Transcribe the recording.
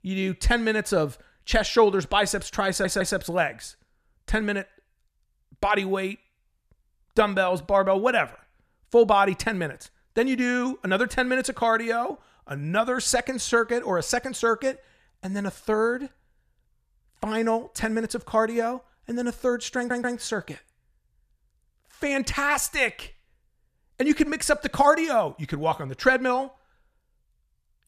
You do ten minutes of chest, shoulders, biceps, triceps, legs. Ten minute body weight, dumbbells, barbell, whatever. Full body ten minutes. Then you do another ten minutes of cardio another second circuit or a second circuit, and then a third, final 10 minutes of cardio, and then a third strength circuit. Fantastic! And you can mix up the cardio. You could walk on the treadmill.